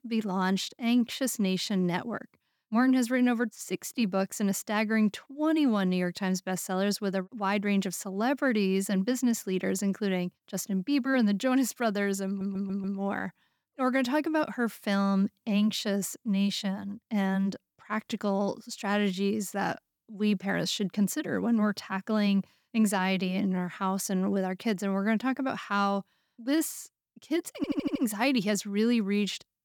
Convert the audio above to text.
be launched Anxious Nation Network. Morton has written over 60 books and a staggering 21 New York Times bestsellers with a wide range of celebrities and business leaders, including Justin Bieber and the Jonas Brothers and more. And we're going to talk about her film, Anxious Nation, and Practical strategies that we parents should consider when we're tackling anxiety in our house and with our kids. And we're going to talk about how this kid's anxiety has really reached